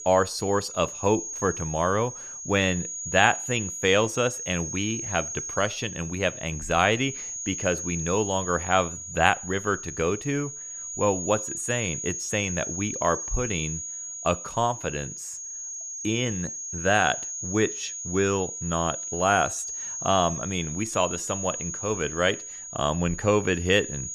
our source of hope for tomorrow, when that thing fails us and we have depression and we have anxiety because we no longer have that river to go to, well what's it saying? It's saying that we are putting a confidence in that which will not last um, I mean we saw this somewhat in covid right um, when covid hit and